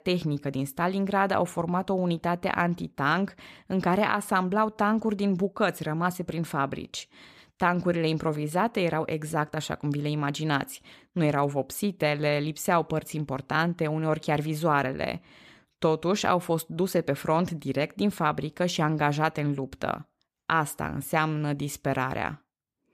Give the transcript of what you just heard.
Tehnică din Stalingrad au format o unitate antitanc în care asamblau tancuri din bucăți rămase prin fabrici. Tancurile improvizate erau exact așa cum vi le imaginați. Nu erau vopsite, le lipseau părți importante, uneori chiar vizoarele. Totuși au fost duse pe front direct din fabrică și angajate în luptă. Asta înseamnă disperarea.